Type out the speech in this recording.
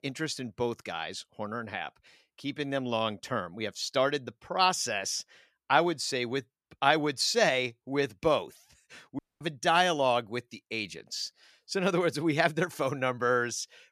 interest in both guys horner and hap keeping them long term we have started the process i would say with i would say with both we have a dialogue with the agents so in other words we have their phone numbers